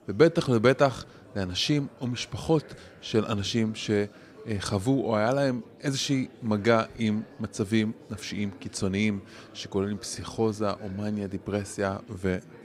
ובטח ובטח לאנשים או משפחות של אנשים שחוו או היה להם איזשהי מגע עם מצבים נפשיים קיצוניים שכוללים פסיכוזה, או מאניה, דיפרסיה ו, אה,